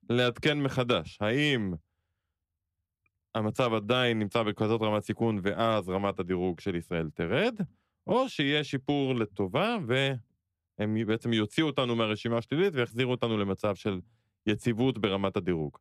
לעדכן מחדש האם המצב עדיין נמצא בכזאת רמת סיכון ואז רמת הדירוג של ישראל תרד או שיהיה שיפור לטובה והם בעצם יוציאו אותנו מהרשימה השלילית ויחזירו אותנו למצב של יציבות ברמת הדירוג.